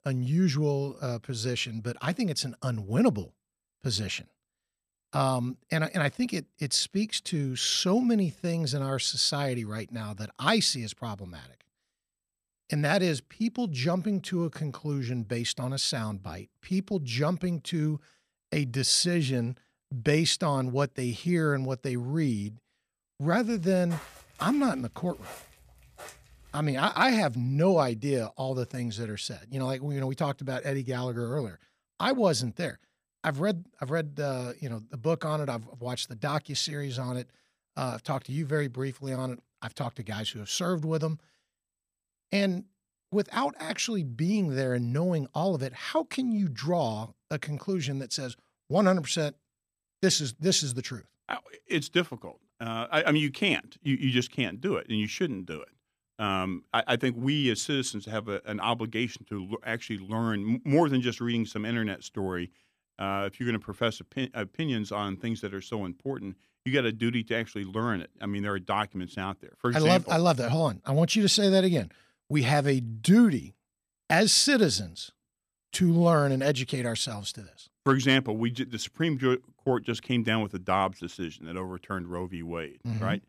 unusual uh, position, but I think it's an unwinnable Position, Um, and I and I think it it speaks to so many things in our society right now that I see as problematic, and that is people jumping to a conclusion based on a soundbite, people jumping to a decision based on what they hear and what they read, rather than I'm not in the courtroom. I mean, I, I have no idea all the things that are said. You know, like you know, we talked about Eddie Gallagher earlier. I wasn't there. I've read I've read the, you know the book on it I've watched the docu series on it uh, I've talked to you very briefly on it I've talked to guys who have served with them and without actually being there and knowing all of it, how can you draw a conclusion that says 100% this is this is the truth It's difficult uh, I, I mean you can't you, you just can't do it and you shouldn't do it. Um, I, I think we as citizens have a, an obligation to actually learn more than just reading some internet story. Uh, if you're going to profess opi- opinions on things that are so important you got a duty to actually learn it i mean there are documents out there for example I love, I love that hold on i want you to say that again we have a duty as citizens to learn and educate ourselves to this for example we the supreme court just came down with a dobb's decision that overturned roe v wade mm-hmm. right